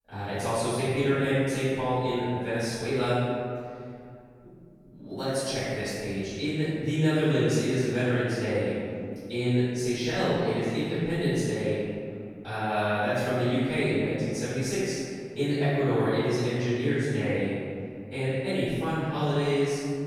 uh, it's also st peter and st paul in venezuela let's check this page in the netherlands it is a veterans day in Seychelles, it is Independence Day. Uh, that's from the UK in 1976. In Ecuador, it is Engineers Day. And any fun holidays